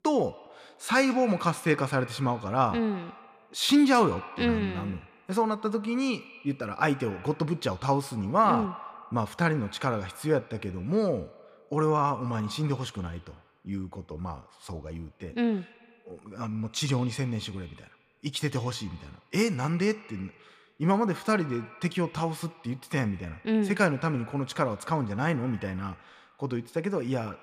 と。細胞も活性化さっていうん、でそうなった時に言ったら相手をゴッド・ブッチャーを倒すには、うん、まあ2人の力が必要やったけども俺はお前に死んでほしくないということまあそうが言うて、うん、あ治療に専念してくれみたいな生きててほしいみたいな「えなんで?」って今まで2人で敵を倒すって言ってたやんみたいな「うん、世界のためにこの力は使うんじゃないの?」みたいなこと言ってたけど「いや